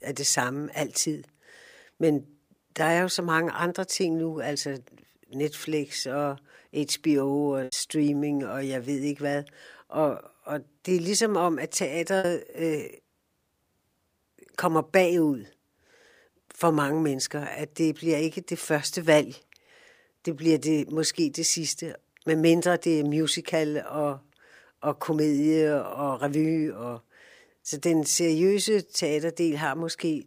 af det samme altid. Men der er jo så mange andre ting nu, altså Netflix, og HBO, og streaming, og jeg ved ikke hvad, og det er ligesom om, at teateret øh, kommer bagud for mange mennesker. At det bliver ikke det første valg. Det bliver det, måske det sidste. Men mindre det er musical og, og komedie og revy. Og, så den seriøse teaterdel har måske